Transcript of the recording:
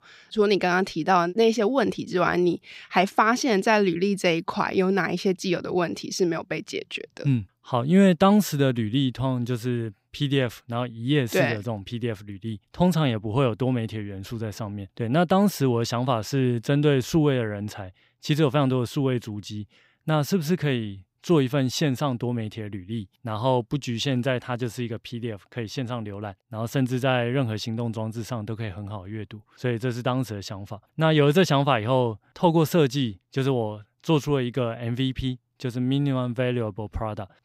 ，除了你刚刚提到的那些问题之外，你还发现，在履历这一块有哪一些既有的问题是没有被解决的？嗯，好，因为当时的履历通常就是 PDF，然后一页式的这种 PDF 履历，通常也不会有多媒体的元素在上面。对，那当时我的想法是，针对数位的人才，其实有非常多的数位足机那是不是可以？做一份线上多媒体的履历，然后不局限在它就是一个 PDF，可以线上浏览，然后甚至在任何行动装置上都可以很好的阅读。所以这是当时的想法。那有了这想法以后，透过设计，就是我做出了一个 MVP，就是 Minimum Valuable Product